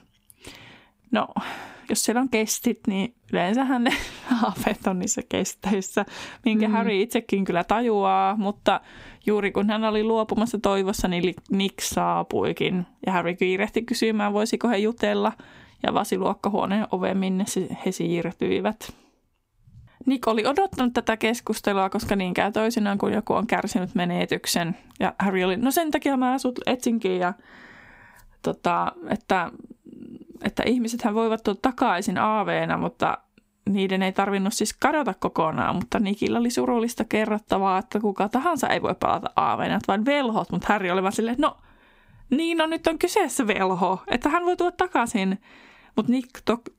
No, jos siellä on kestit, niin yleensä ne aavet on niissä kesteissä, minkä mm. Harry itsekin kyllä tajuaa. Mutta juuri kun hän oli luopumassa toivossa, niin Nick saapuikin. Ja Harry kiirehti kysymään, voisiko he jutella ja vasiluokkahuoneen ove minne he siirtyivät. Nick oli odottanut tätä keskustelua, koska niin toisinaan, kun joku on kärsinyt menetyksen. Ja Harry oli, no sen takia mä asut etsinkin, ja, tota, että, että, ihmisethän voivat tulla takaisin aaveena, mutta niiden ei tarvinnut siis kadota kokonaan. Mutta Nikillä oli surullista kerrottavaa, että kuka tahansa ei voi palata aaveena, että vain velhot. Mutta Harry oli vaan silleen, no niin, on no nyt on kyseessä velho, että hän voi tulla takaisin. Mutta Nick to-